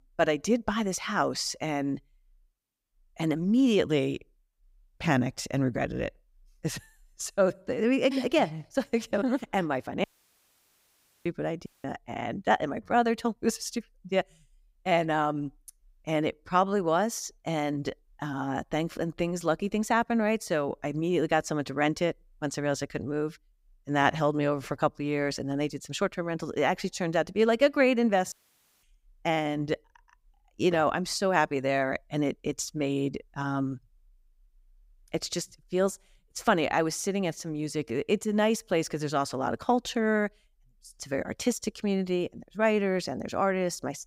but I did buy this house and and immediately panicked and regretted it. So again, so again, and my financial stupid idea, and that, and my brother told me it was a stupid idea, and um, and it probably was. And uh, thankfully, things, lucky things happen, right? So I immediately got someone to rent it once I realized I couldn't move, and that held me over for a couple of years. And then they did some short-term rentals. It actually turned out to be like a great investment, and you know, I'm so happy there, and it it's made, um, it's just it feels. It's funny. I was sitting at some music. It's a nice place because there's also a lot of culture. It's a very artistic community, and there's writers and there's artists. My